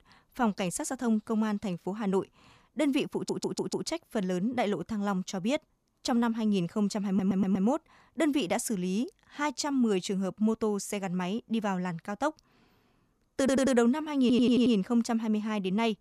Phòng cảnh sát giao thông Công an thành phố Hà Nội, đơn vị phụ trách phần lớn đại lộ Thăng Long cho biết, trong năm 2021, đơn vị đã xử lý 210 trường hợp mô tô xe gắn máy đi vào làn cao tốc. Từ đầu năm 2022 đến nay,